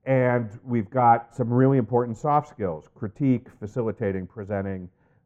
and we've got some really important soft skills critique, facilitating, presenting,